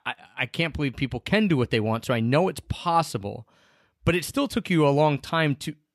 I can't believe people can do what they want, so I know it's possible, but it still took you a long time to, to